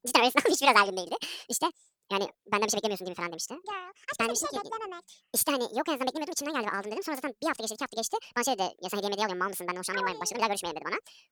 Cidden öylesini almış hiçbir özel gün değildi. i̇şte yani benden bir şey beklemiyorsun değil mi falan demişti. Girl. Aşk ben işte bir şey ki, beklememek. İşte hani yok en azından beklemiyordum. içimden geldi ve aldım dedim. Sonra zaten bir hafta geçti, iki hafta geçti. Bana şey dedi, ya sen hediye medya alıyorsun. mal mısın? Benden hoşlanmayan başladım. Bir daha görüşmeyelim dedi bana.